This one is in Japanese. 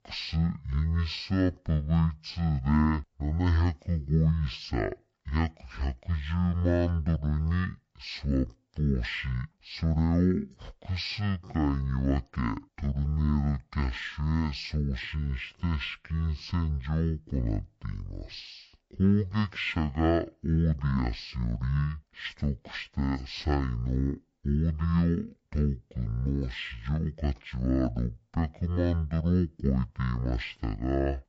ユニスワップ V2 で705イーサ、約110万ドルにスワップをし、それを複数回に分け、トルネードキャッシュへ送信して資金洗浄を行っています。攻撃者がオーディアスより取得した際のオーディオトークンの市場価値は600万ドルを超えていましたが